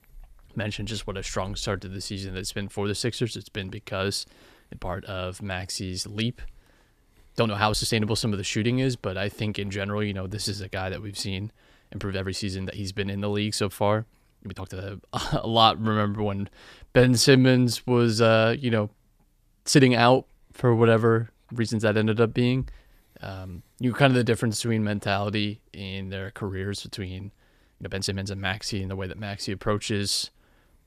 mentioned just what a strong start to the season that has been for the Sixers. It's been because, in part, of Maxi's leap. Don't know how sustainable some of the shooting is, but I think in general, you know, this is a guy that we've seen improve every season that he's been in the league so far. And we talked to the, a lot. Remember when Ben Simmons was, uh, you know, sitting out. For whatever reasons that ended up being, um, you know, kind of the difference between mentality in their careers between you know Ben Simmons and Maxi and the way that Maxi approaches